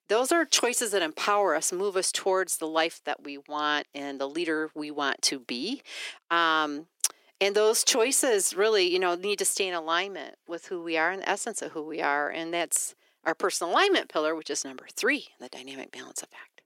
those are choices that empower us, move us towards the life that we want and the leader we want to be. Um, and those choices really, you know, need to stay in alignment with who we are and the essence of who we are. And that's our personal alignment pillar, which is number three, the dynamic balance effect.